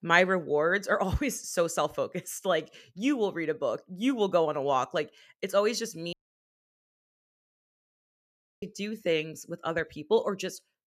my rewards are always so self focused. Like, you will read a book, you will go on a walk. Like, it's always just me, actually do things with other people or just